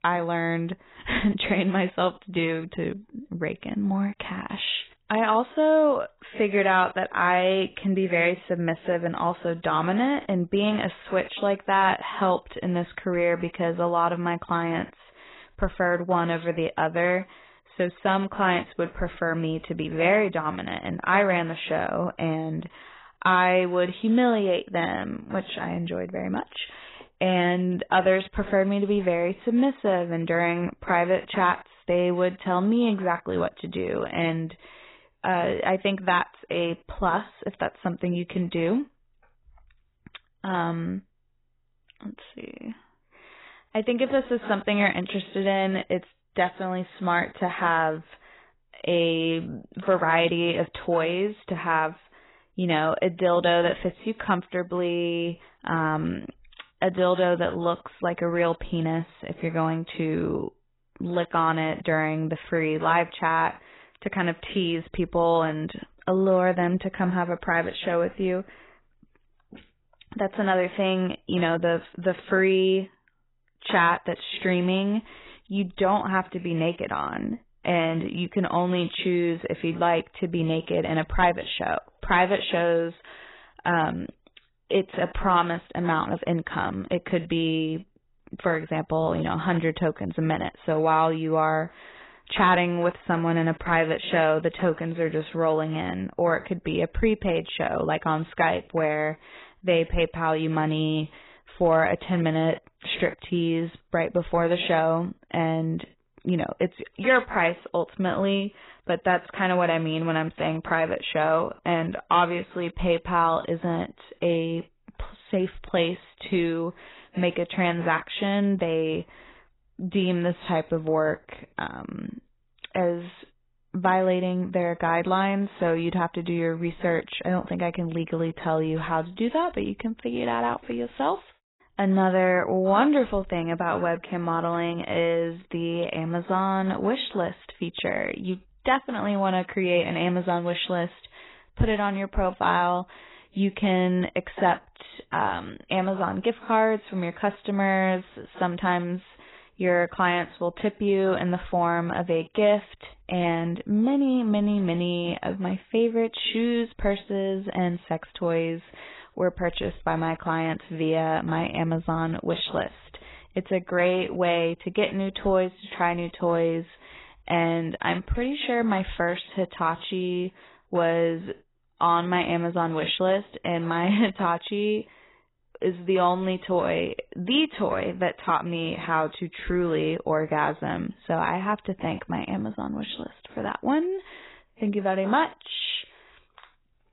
I learned and trained myself to do to rake in more cash. I also figured out that I can be very submissive and also dominant, and being a switch like that helped in this career because a lot of my clients preferred one over the other. So some clients would prefer me to be very dominant, and I ran the show, and I would humiliate them, which I enjoyed very much. And others preferred me to be very submissive, and during private chats, they would tell me exactly what to do. And uh, I think that's a plus if that's something you can do. Um, let's see. I think if this is something you're interested in, it's definitely smart to have a variety of toys. To have, you know, a dildo that fits you comfortably, um, a dildo that looks like a real penis. If you're going to lick on it during the free live chat to kind of tease people and allure them to come have a private show with you, that's another thing. You know, the the free Chat that's streaming, you don't have to be naked on, and you can only choose if you'd like to be naked in a private show. Private shows, um, it's a promised amount of income. It could be, for example, you know, 100 tokens a minute. So while you are chatting with someone in a private show, the tokens are just rolling in, or it could be a prepaid show like on Skype where they PayPal you money for a 10 minute strip tease right before the show and you know it's your price ultimately but that's kind of what i mean when i'm saying private show and obviously paypal isn't a p- safe place to make a transaction they deem this type of work um, as violating their guidelines so you'd have to do your research i don't think i can legally tell you how to do that but you can figure that out for yourself Another wonderful thing about webcam modeling is the Amazon wish list feature. You definitely want to create an Amazon wish list, put it on your profile. You can accept um, Amazon gift cards from your customers sometimes your clients will tip you in the form of a gift and many many many of my favorite shoes, purses and sex toys were purchased by my clients via my Amazon wish list. It's a great way to get new toys, to try new toys and I'm pretty sure my first Hitachi was on my Amazon wish list and my Hitachi is the only toy the toy that taught me how to truly orgasm. So I have to thank my Amazon wish list for that one. Thank you very much.